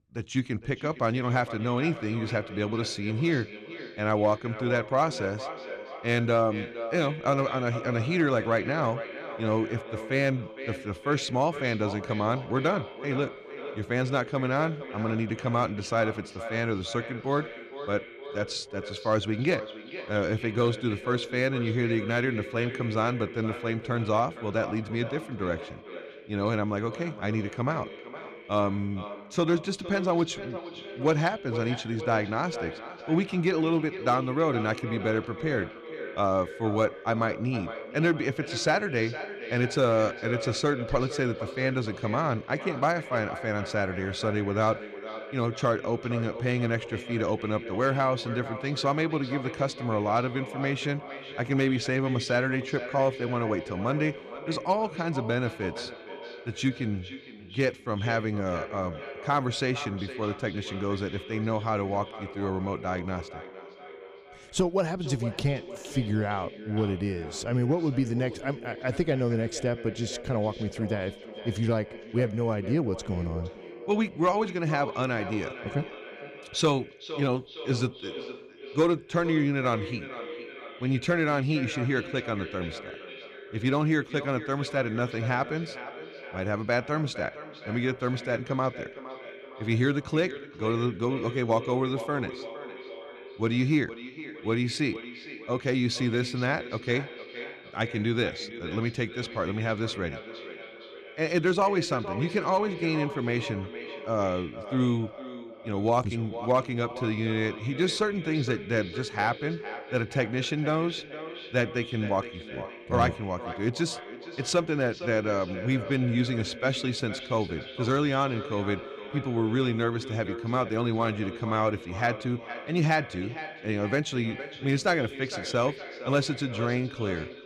that you can pick up on. You don't have to know anything; you just have to be able to see and hear. And I walk them through that process, and um, you know, on a, on a on a heater like right now. You know, if the fan, if the first small fan doesn't come on, we're done. Hey, look, your fan's not coming on. I'm going to need to come out and decide if it's the fan or the circuit board, but that's that's as far as we can get. Uh, if it goes through the first fan and you hear the igniter and the flame comes on, but then the flame turns off, well, that leads me a different direction, you know, and I'm like, okay, I need to come out. Um, so there's just depends on which what happens on each of these diagnostics, but we can get a little bit down the road and I can be better prepared uh, for what I might need. And be, if it's a Saturday and it's a and it's a certain part, let's say that the fan doesn't come on, I can't buy a fan on Saturday or Sunday without, you know, chart opening, up, paying an extra fee to open up the warehouse and different things. So I'm able to give the customer a lot of information. I can maybe save them a Saturday trip call if they want to wait till Monday. There's all kinds of benefits that you can get from having a, a conversation before the technician goes. That if they know how to walk you through a remote diagnostic so what happens if you can't figure out what it is i mean what would be the next I'm, i think i know the next step but just kind of walk me through that if, if you're like we have no idea what's going on well we, we're always going to have an idea okay so you know is it go to turn your unit on heat when you turn it on heat you should hear a click on the thermostat if you don't hear a click on a thermostat and nothing happens might have a bad thermostat let me get a thermostat and come out there if you hear the click go to the go okay walk over to the furnace what do you hear what do you see okay you see this and that okay i can do this uh, let me take this part let me have this ready and, and there's always something you can always gain information uh, through you know walking walking up to the unit he just certain things that, that just happen that a technician knows that they can walk you through or mm-hmm. i can walk you through it's just it's something that, that um, we've been using especially since covid because early on in covid people were really nervous to have you come out they only wanted you to come out if you had to and you had to and, you know, eventually, you, I mean, it's not going to fix itself unless it's a drain clear